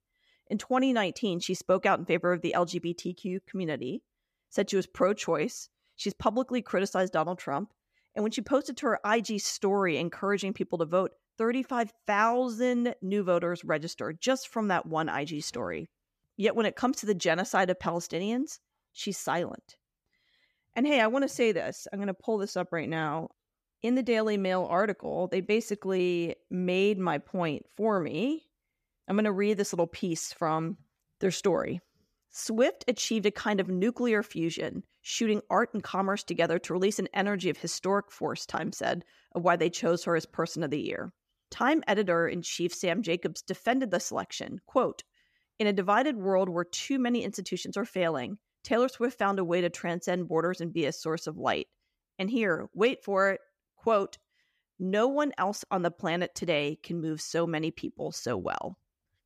In 2019, she spoke out in favor of the LGBTQ community, said she was pro choice. She's publicly criticized Donald Trump. And when she posted to her IG story encouraging people to vote, 35,000 new voters registered just from that one IG story. Yet when it comes to the genocide of Palestinians, she's silent. And hey, I want to say this. I'm going to pull this up right now. In the Daily Mail article, they basically made my point for me. I'm going to read this little piece from their story. Swift achieved a kind of nuclear fusion, shooting art and commerce together to release an energy of historic force, time said, of why they chose her as person of the year time editor-in-chief sam jacobs defended the selection quote in a divided world where too many institutions are failing taylor swift found a way to transcend borders and be a source of light and here wait for it quote no one else on the planet today can move so many people so well